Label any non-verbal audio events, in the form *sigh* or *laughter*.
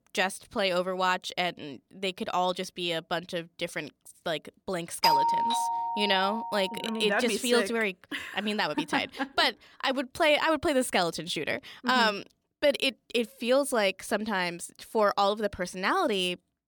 just play overwatch and they could all just be a bunch of different like blank skeletons you know like I mean, it just be feels sick. very i mean that would be tight *laughs* but i would play i would play the skeleton shooter mm-hmm. um, but it, it feels like sometimes for all of the personality